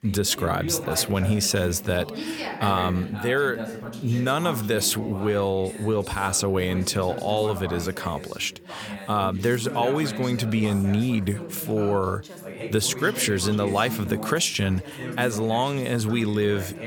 describes this when he says that um, there none of this will will pass away until all of it is accomplished. Uh, there's always going to be a need for. The scriptures in the life of the Christian, as long as we live